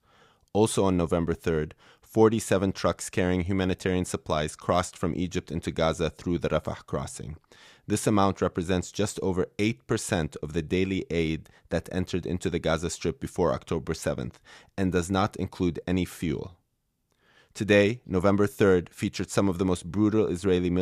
Also on November 3rd, 47 trucks carrying humanitarian supplies crossed from Egypt into Gaza through the Rafah crossing. This amount represents just over 8% of the daily aid that entered into the Gaza Strip before October 7th and does not include any fuel. Today, November 3rd, featured some of the most brutal Israeli